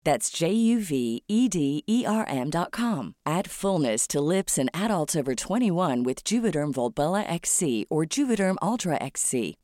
That's J U V E D E R M.com. Add fullness to lips in adults over 21 with Juvederm Volbella XC or Juvederm Ultra XC.